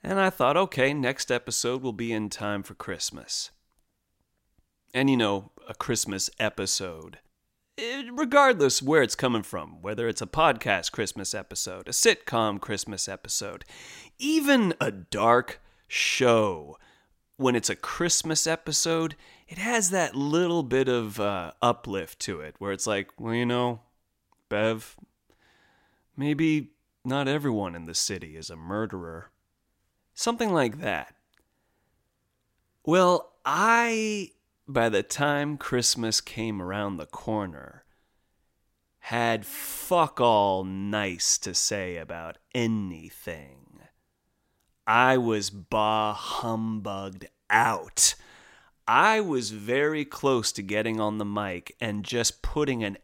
And I thought, okay, next episode will be in time for Christmas. And you know, a Christmas episode. Regardless of where it's coming from, whether it's a podcast Christmas episode, a sitcom Christmas episode, even a dark show, when it's a Christmas episode, it has that little bit of uh, uplift to it where it's like, well, you know, Bev, maybe not everyone in the city is a murderer. Something like that. Well, I. By the time Christmas came around the corner, had fuck all nice to say about anything. I was bah humbugged out. I was very close to getting on the mic and just putting an